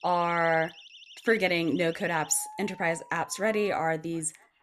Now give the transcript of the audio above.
are for getting no code apps enterprise apps ready are these